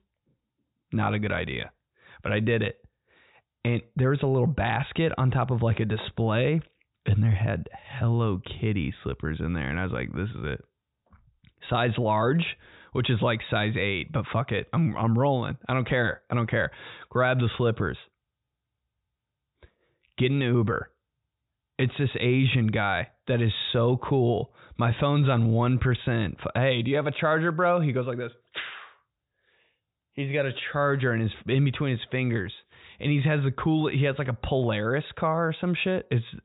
not a good idea but I did it. And there was a little basket on top of like a display, and there had Hello Kitty slippers in there. And I was like, this is it. Size large, which is like size eight, but fuck it. I'm, I'm rolling. I don't care. I don't care. Grab the slippers. Get an Uber. It's this Asian guy that is so cool. My phone's on 1%. Hey, do you have a charger, bro? He goes like this. He's got a charger in his in between his fingers, and he has a cool. He has like a Polaris car or some shit. It's